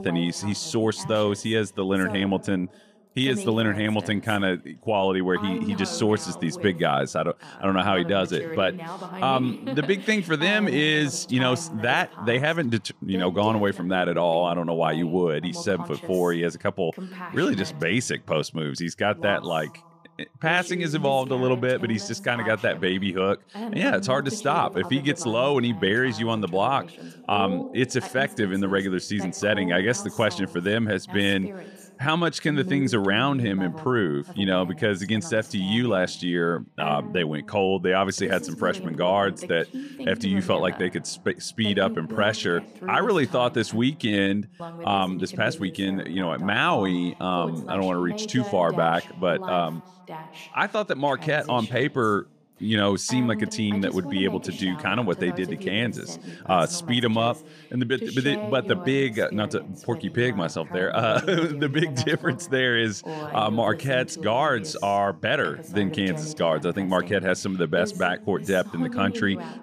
he's he's sourced those. He has the Leonard Hamilton. He has the Leonard Hamilton kind of quality where he he just sources these big guys. I don't I don't know how he does it. But um the big thing for them is, you know, that they haven't, det- you know, gone away from that at all. I don't know why you would. He's seven foot four. He has a couple really just basic post moves. He's got that like passing has evolved a little bit but he's just kind of got that baby hook and yeah it's hard to stop if he gets low and he buries you on the block um it's effective in the regular season setting I guess the question for them has been how much can the things around him improve you know because against FDU last year um, they went cold they obviously had some freshman guards that FDU felt like they could sp- speed up and pressure I really thought this weekend um this past weekend, you know, at Maui, um, I don't want to reach too far back, but um, I thought that Marquette on paper, you know, seem like a team that would be able to do kind of what they did to Kansas, uh, speed them up, and the but the, but the big not to Porky Pig myself there. Uh The big difference there is uh, Marquette's guards are better than Kansas guards. I think Marquette has some of the best backcourt depth in the country.